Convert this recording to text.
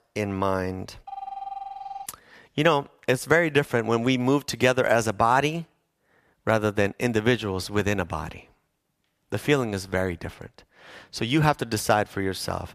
and mind. You know, it's very different when we move together as a body rather than individuals within a body. The feeling is very different. So you have to decide for yourself